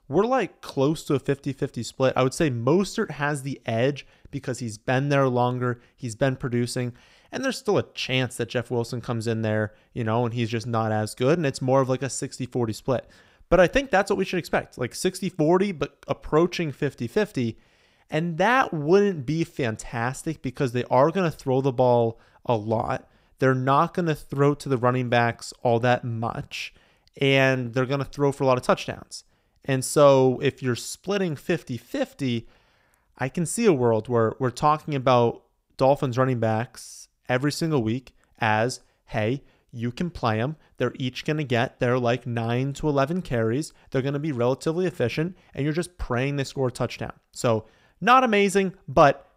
We're like close to a 50 50 split. I would say Mostert has the edge because he's been there longer. He's been producing, and there's still a chance that Jeff Wilson comes in there, you know, and he's just not as good. And it's more of like a 60 40 split. But I think that's what we should expect like 60 40, but approaching 50 50. And that wouldn't be fantastic because they are going to throw the ball a lot. They're not going to throw to the running backs all that much. And they're going to throw for a lot of touchdowns. And so, if you're splitting 50 50, I can see a world where we're talking about Dolphins running backs every single week as hey, you can play them. They're each going to get their like nine to 11 carries. They're going to be relatively efficient, and you're just praying they score a touchdown. So, not amazing, but